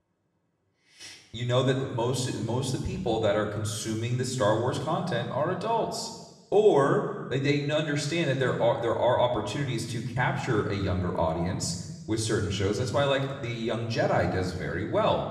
You know that most most of the people that are consuming the Star Wars content are adults, or they, they understand that there are there are opportunities to capture a younger audience with certain shows. That's why, I like The Young Jedi does very well.